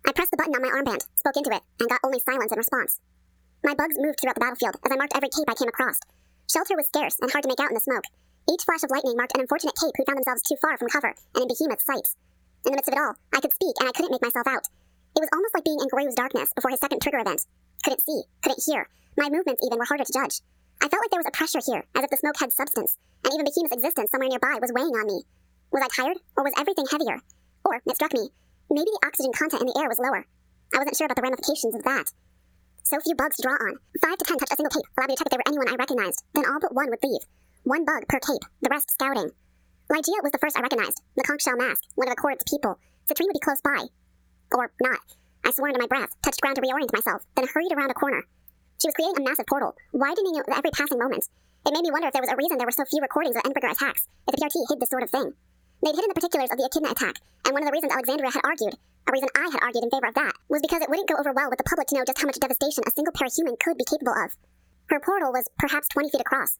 I pressed the button on my armband, spoke into it, and got only silence in response. My bugs moved throughout the battlefield as I marked every cape I came across. Shelter was scarce and hard to make out in the smoke. Each flash of lightning marked an unfortunate cape who'd found themselves too far from cover and in behemoth's sights. In the midst of it all, I could speak and I couldn't make myself out. It was almost like being in Gru's darkness before his second trigger event. Couldn't see, couldn't hear. My movements, even, were harder to judge. I felt like there was a pressure here, as if the smoke had substance, and even Behemoth's existence somewhere nearby was weighing on me. Was I tired, or was everything heavier? Or, it struck me, maybe the oxygen content in the air was lower. I wasn't sure about the ramifications of that. So few bugs to draw on. Five to ten touched a single cape, allowed me to check if there were anyone I recognized, then all but one would leave. One bug per cape, the rest scouting. Lygia was the first I recognized, the conch shell mask, one of a court's people. Citrine would be close by. Or not. I swore under my breath, touched ground to reorient myself, then hurried around a corner. She was creating a massive portal, widening it with every passing moment. It made me wonder if there was a reason there were so few recordings of Enbringer attacks, if the PRT hid this sort of thing. They'd hidden the particulars of the echidna attack, and one of the reasons Alexandria had argued, a reason I had argued in favor of that, was because it wouldn't go over well with the public to know just how much devastation a single parahuman could be capable of. Her portal was perhaps 20 feet across,